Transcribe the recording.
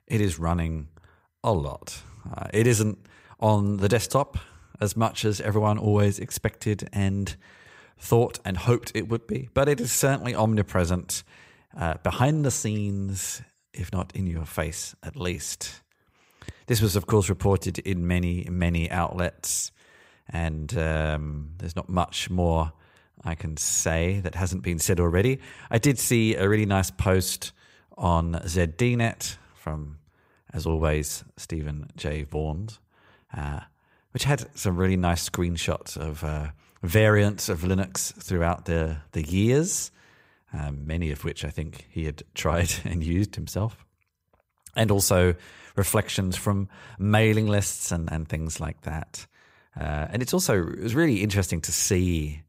it is running a lot. Uh, it isn't on the desktop as much as everyone always expected and thought and hoped it would be, but it is certainly omnipresent uh, behind the scenes, if not in your face at least. This was, of course, reported in many, many outlets, and um, there's not much more. I can say that hasn't been said already. I did see a really nice post on ZDNet from, as always, Stephen J. Vaund, uh, which had some really nice screenshots of uh, variants of Linux throughout the the years, uh, many of which I think he had tried and used himself, and also reflections from mailing lists and, and things like that. Uh, and it's also it was really interesting to see